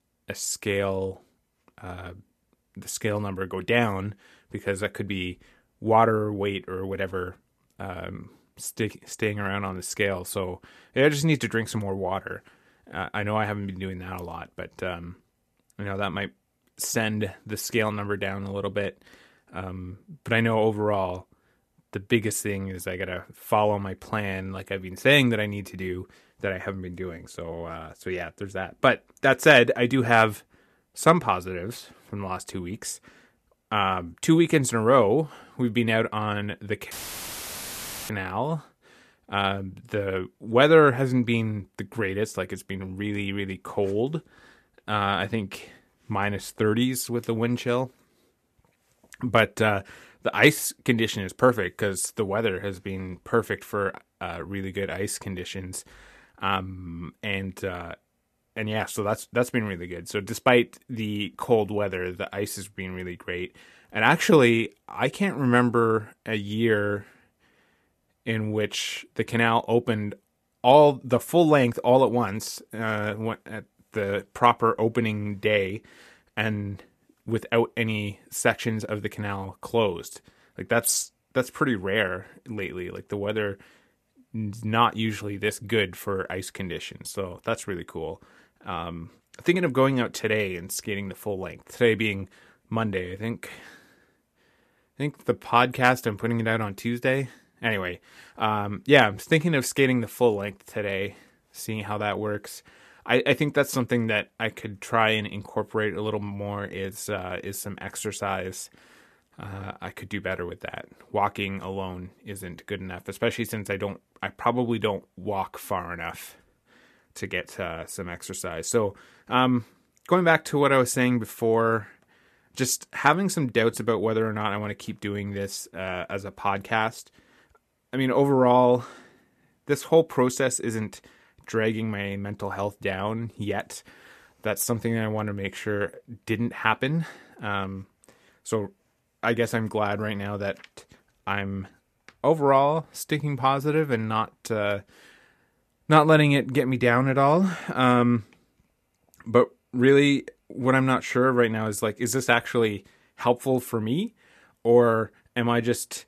a scale uh, the scale number go down because that could be. Water weight or whatever, um, stick staying around on the scale, so yeah, I just need to drink some more water. Uh, I know I haven't been doing that a lot, but um, you know, that might send the scale number down a little bit. Um, but I know overall the biggest thing is I gotta follow my plan, like I've been saying that I need to do that, I haven't been doing so, uh, so yeah, there's that, but that said, I do have some positives from the last two weeks. Um, two weekends in a row, we've been out on the canal. Um, uh, the weather hasn't been the greatest, like, it's been really, really cold. Uh, I think minus 30s with the wind chill, but uh, the ice condition is perfect because the weather has been perfect for uh, really good ice conditions. Um, and uh, and yeah, so that's that's been really good. So, despite the cold weather, the ice has been really great. And actually, I can't remember a year in which the canal opened all the full length all at once uh, at the proper opening day and without any sections of the canal closed. Like, that's, that's pretty rare lately. Like, the weather is not usually this good for ice conditions. So, that's really cool. I'm um, thinking of going out today and skating the full length. Today being Monday, I think. I think the podcast I'm putting it out on Tuesday. Anyway, um, yeah, I'm thinking of skating the full length today, seeing how that works. I, I think that's something that I could try and incorporate a little more. Is uh, is some exercise uh, I could do better with that. Walking alone isn't good enough, especially since I don't. I probably don't walk far enough. To get uh, some exercise. So, um, going back to what I was saying before, just having some doubts about whether or not I want to keep doing this uh, as a podcast. I mean, overall, this whole process isn't dragging my mental health down yet. That's something that I want to make sure didn't happen. Um, so, I guess I'm glad right now that I'm overall sticking positive and not. Uh, not letting it get me down at all um, but really what i'm not sure of right now is like is this actually helpful for me or am i just